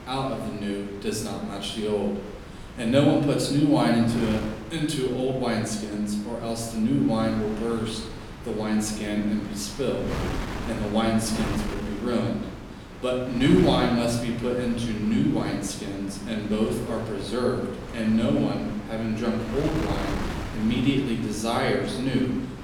out of the new does not match the old. And no one puts new wine into it. Into old wineskins, or else the new wine will burst the wineskin and be spilled, and the wineskins will be ruined. But new wine must be put into new wineskins, and both are preserved. And no one, having drunk old wine, immediately desires new,